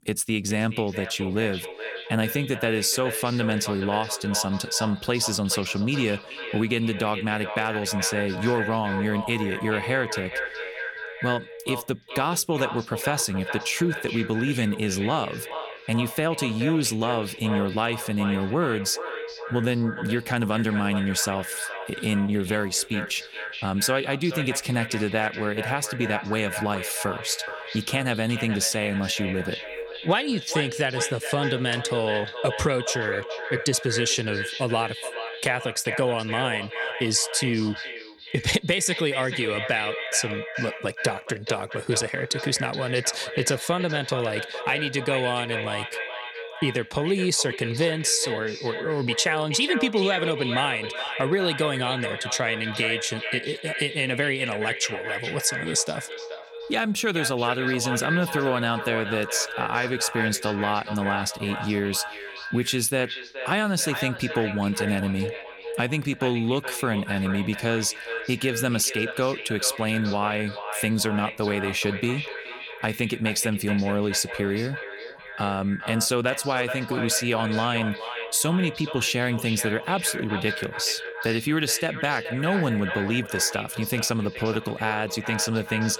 it's the example that you live and i think that that is so fundamentally lost in some t- some places on social media where we get into dogmatic battles and say you're wrong you're an idiot you're a heretic well if the gospel that we're professing if the truth that we believe in is love and you fail to use love in your life and in your words well then you're kind of undermining yourself in your very speech um so I, I do think it's connected to that where it has to be that way of life first you can't have anything to say unless you live it why do you think that is the fundamental approach or disposition of a lot of catholics that go online is to basically argue about some like doctrine dogma who's a heretic who's not one it's it's a fundamental like i need to go on and like Either police or convince or, or, or be challenged. Even people who have an open mind are really going on there to try and engage in, in, in a very intellectual level with some of this stuff. Yeah, I'm sure there's a lot of reasons. I'm going to throw one out there that uh, I've experienced a lot in the last eight years, which is that I honestly think people want an enemy. I think people look for an enemy because it gives them a scapegoat to explain why things are not the way they should be. I think it makes them feel morally superior. Um, and so that's why I think that we see online so many people sharing things that are absolutely ridiculous. That if you were to step back, no one would believe this stuff. And you think some of the political ads, you think some of the things